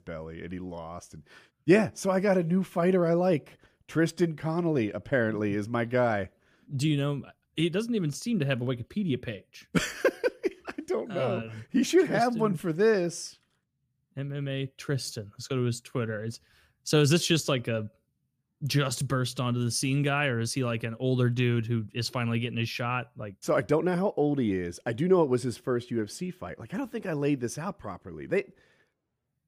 belly and he lost. And yeah, so I got a new fighter I like. Tristan Connolly apparently is my guy. Do you know he doesn't even seem to have a Wikipedia page. I don't know. Uh, he should Tristan. have one for this. MMA Tristan let's go to his Twitter it's, so is this just like a just burst onto the scene guy or is he like an older dude who is finally getting his shot like so I don't know how old he is. I do know it was his first UFC fight like I don't think I laid this out properly they